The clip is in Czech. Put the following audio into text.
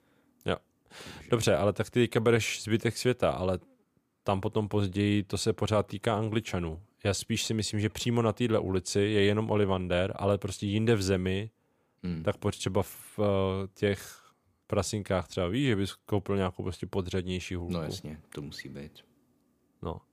Ja. – Jo. Dobře, ale tak ty teďka bereš zbytek světa, ale tam potom později, to se pořád týká angličanů. Já spíš si myslím, že přímo na téhle ulici je jenom Olivander, ale prostě jinde v zemi, hmm. tak třeba v uh, těch prasinkách třeba víš, že bys koupil nějakou prostě podřednější hulku. – No jasně, to musí být. – No.